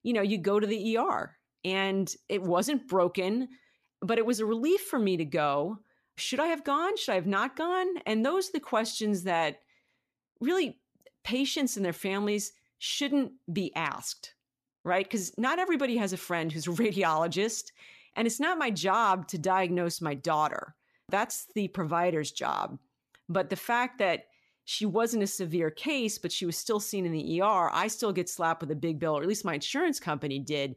you know, you go to the ER. And it wasn't broken. But it was a relief for me to go. Should I have gone? Should I have not gone? And those are the questions that really patients and their families shouldn't be asked, right? Because not everybody has a friend who's a radiologist, and it's not my job to diagnose my daughter. That's the provider's job. But the fact that she wasn't a severe case, but she was still seen in the ER, I still get slapped with a big bill, or at least my insurance company did,